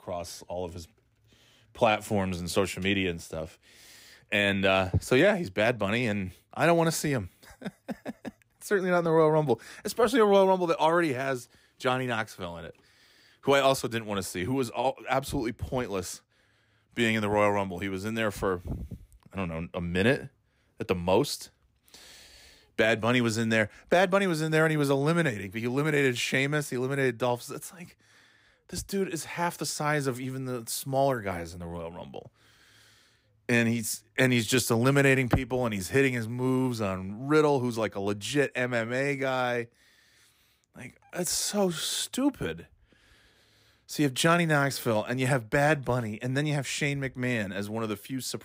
all of his platforms and social media and stuff and uh, so yeah he's bad bunny and i don't want to see him Certainly not in the Royal Rumble, especially a Royal Rumble that already has Johnny Knoxville in it, who I also didn't want to see, who was all, absolutely pointless being in the Royal Rumble. He was in there for, I don't know, a minute at the most. Bad Bunny was in there. Bad Bunny was in there and he was eliminating. He eliminated Sheamus, he eliminated Dolphins. It's like this dude is half the size of even the smaller guys in the Royal Rumble. And he's and he's just eliminating people, and he's hitting his moves on Riddle, who's like a legit MMA guy. Like that's so stupid. So you have Johnny Knoxville, and you have Bad Bunny, and then you have Shane McMahon as one of the few